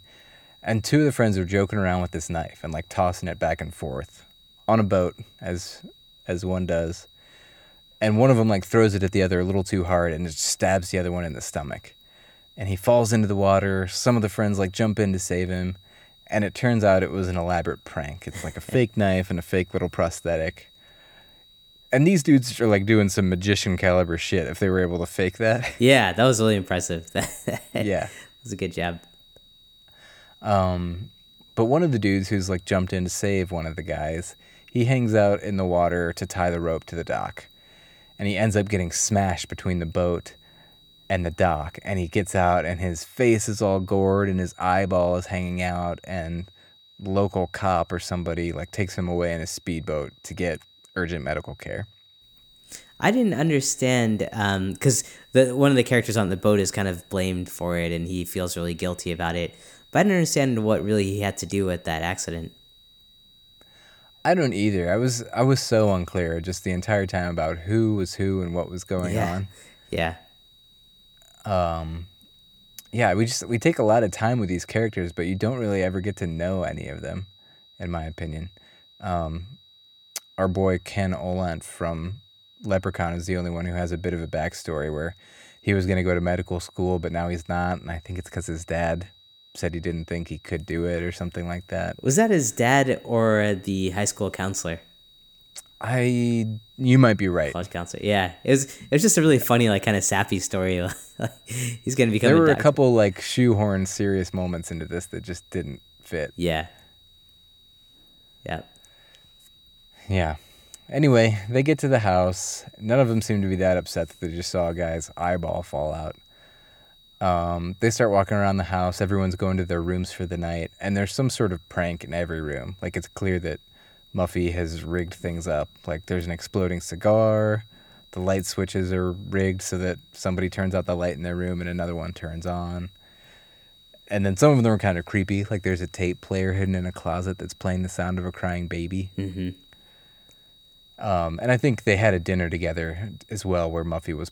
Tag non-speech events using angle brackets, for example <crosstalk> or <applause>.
and two of the friends are joking around with this knife and like tossing it back and forth on a boat as as one does. and one of them like throws it at the other a little too hard and it just stabs the other one in the stomach. And he falls into the water. Some of the friends like jump in to save him and it turns out it was an elaborate prank. It's like a <laughs> fake knife and a fake little prosthetic. And these dudes are like doing some magician caliber shit if they were able to fake that. Yeah, that was really impressive. <laughs> yeah. It was a good job. Um, but one of the dudes who's like jumped in to save one of the guys, he hangs out in the water to tie the rope to the dock. And he ends up getting smashed between the boat and the dock. And he gets out and his face is all gored and his eyeball is hanging out. And local cop or somebody like takes him away in a speedboat to get urgent medical care I didn't understand because um, the one of the characters on the boat is kind of blamed for it and he feels really guilty about it but I didn't understand what really he had to do with that accident I don't either I was I was so unclear just the entire time about who was who and what was going yeah. on yeah um, yeah we just we take a lot of time with these characters but you don't really ever get to know any of them in my opinion um our boy Ken Oland from Leprechaun is the only one who has a bit of a backstory where he was gonna go to medical school but now he's not, and I think it's cause his dad said he didn't think he could do it or something like that. Was that his dad or the high school counselor? I you might be right. Counselor. Yeah. It was it was just a really funny, like kind of sappy story. <laughs> he's gonna become There a were doctor. a couple like shoehorn serious moments into this that just didn't fit. Yeah. Yeah. Yeah. Anyway, they get to the house. None of them seem to be that upset that they just saw a guy's eyeball fall out. Um, they start walking around the house. Everyone's going to their rooms for the night. And there's some sort of prank in every room. Like, it's clear that Muffy has rigged things up. Like, there's an exploding cigar. The light switches are rigged so that somebody turns out the light in their room and another one turns on. And then some of them are kind of creepy. Like, there's a tape player hidden in a closet that's playing the sound of a crying baby. Mm hmm. Um, and I think they had a dinner together as well, where Muffy was